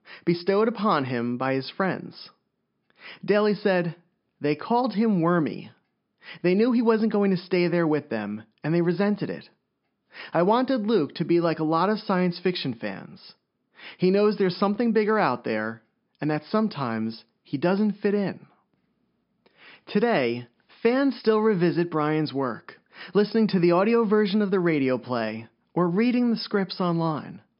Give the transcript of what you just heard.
bestowed upon him by his friends. Daly said, They called him Wormy. They knew he wasn't going to stay there with them, and they resented it. I wanted Luke to be like a lot of science fiction fans. He knows there's something bigger out there, and that sometimes he doesn't fit in. Today, Fans still revisit Brian's work, listening to the audio version of the radio play or reading the scripts online.